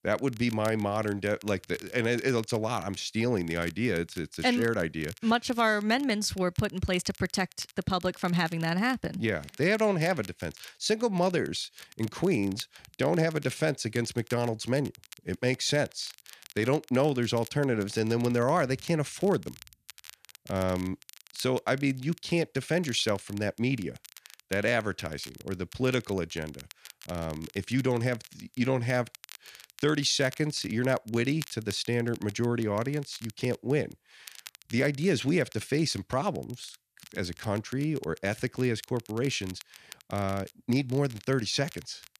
That would be my modern debt, like the and it, it, it's a lot. I'm stealing the idea. It's it's a and shared idea. Much of our amendments were put in place to protect the public from having that happen. Yeah, they don't have a defense. Single mothers in Queens don't have a defense against McDonald's menu. It makes sense. They don't know there's alternatives, and then when there are, they can't afford them. Um, so I mean, you can't defend yourself from that media, that advertising, or the political agenda um, if you don't have th- you don't have. 30 seconds, you're not witty to the standard majority audience, you can't win. The ideas we have to face and problems as a country or ethically as corporations uh, need more than 30 seconds.